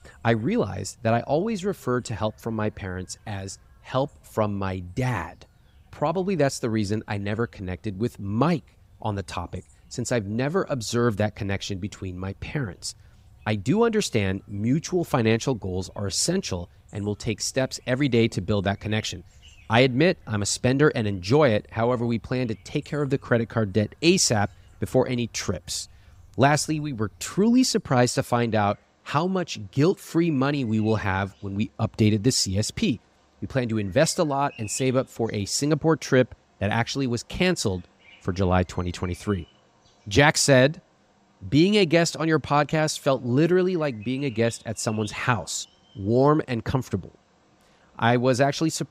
I realized that I always referred to help from my parents as help from my dad. Probably that's the reason I never connected with Mike on the topic, since I've never observed that connection between my parents. I do understand mutual financial goals are essential and will take steps every day to build that connection. I admit I'm a spender and enjoy it. However, we plan to take care of the credit card debt ASAP before any trips. Lastly, we were truly surprised to find out. How much guilt free money we will have when we updated the CSP. We plan to invest a lot and save up for a Singapore trip that actually was canceled for July 2023. Jack said, Being a guest on your podcast felt literally like being a guest at someone's house, warm and comfortable. I was actually